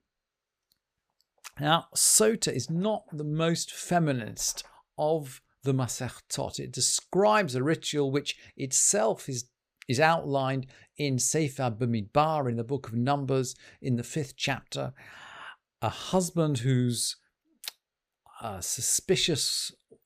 Now, Sota is not the most feminist of the Masech It describes a ritual which itself is, is outlined in Sefer B'midbar in the Book of Numbers in the fifth chapter. A husband who's a suspicious